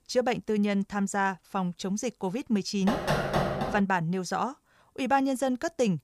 chữa bệnh tư nhân tham gia phòng chống dịch COVID-19. Văn bản nêu rõ, Ủy ban nhân dân các tỉnh